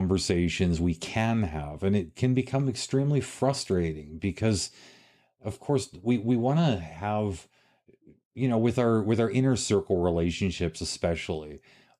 we can have. And it can become extremely frustrating because of course we, we want to have, you know with our with our inner circle relationships especially,